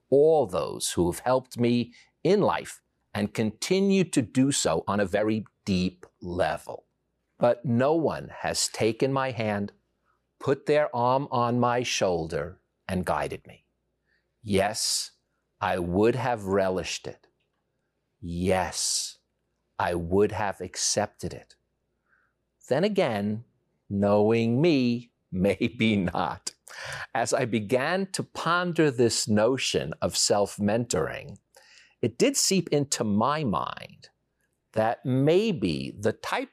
all those who have helped me in life and continue to do so on a very deep level. But no one has taken my hand, put their arm on my shoulder, and guided me. Yes, I would have relished it. Yes, I would have accepted it. Then again, knowing me, maybe not. As I began to ponder this notion of self-mentoring, it did seep into my mind. That maybe the